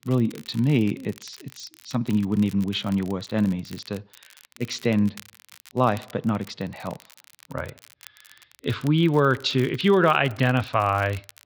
really to me it's it's something you wouldn't even wish on your worst enemies is to extend life but not extend health right if we were to if you were to identify